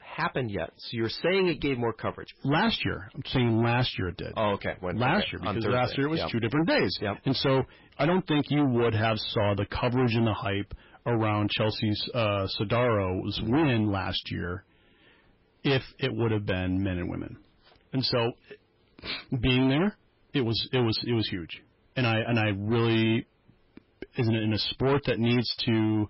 happened yet. So you're saying it gave more coverage last year. I'm saying last year it did. Oh, okay. When, last okay. year because last year it was yep. two different days. Yep. and so I don't think you would have saw the coverage and the hype around Chelsea's uh, Sodaro's mm-hmm. win last year if it would have been men and women. And so being there, it was it was it was huge. And I and I really isn't in a sport that needs to